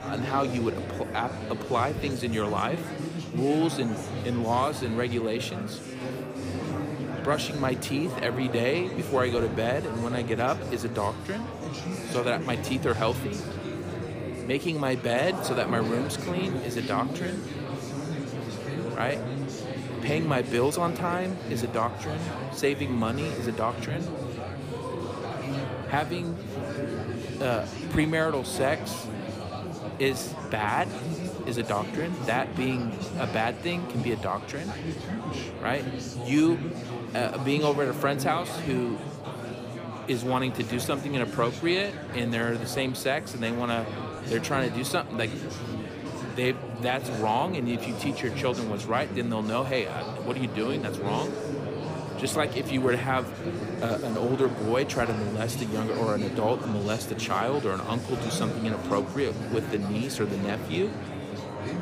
how you would apl- ap- apply things in your life rules and and laws and regulations brushing my teeth every day before I go to bed and when I get up is a doctrine so that my teeth are healthy making my bed so that my room's clean is a doctrine right paying my bills on time is a doctrine saving money is a doctrine having uh Premarital sex is bad, is a doctrine. That being a bad thing can be a doctrine, right? You uh, being over at a friend's house who is wanting to do something inappropriate and they're the same sex and they want to, they're trying to do something, like they, that's wrong. And if you teach your children what's right, then they'll know, hey, what are you doing? That's wrong. Just like if you were to have, uh, an older boy try to molest a younger or an adult molest a child or an uncle do something inappropriate with the niece or the nephew